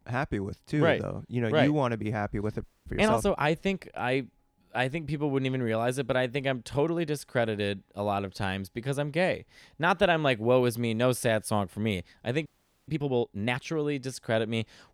happy with too, right. though. You know, right. you want to be happy with it for yourself. And also, I think I, I think people wouldn't even realize it, but I think I'm totally discredited a lot of times because I'm gay. Not that I'm like, woe is me, no sad song for me. I think people will naturally discredit me.